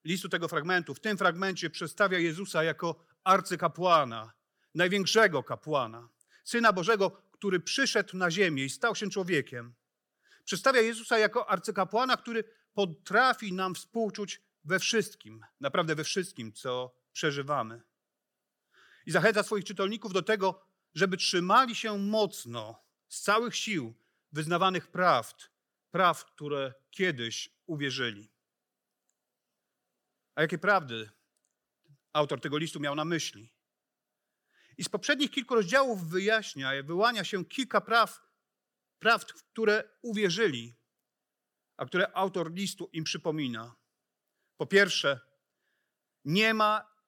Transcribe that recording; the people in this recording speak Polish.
listu tego fragmentu w tym fragmencie przedstawia Jezusa jako arcykapłana, największego kapłana, syna Bożego, który przyszedł na Ziemię i stał się człowiekiem. Przedstawia Jezusa jako arcykapłana, który potrafi nam współczuć we wszystkim, naprawdę we wszystkim, co przeżywamy. I zachęca swoich czytelników do tego, żeby trzymali się mocno. Z całych sił wyznawanych prawd, praw, które kiedyś uwierzyli. A jakie prawdy autor tego listu miał na myśli? I z poprzednich kilku rozdziałów wyjaśnia, wyłania się kilka praw, praw, które uwierzyli, a które autor listu im przypomina. Po pierwsze, nie ma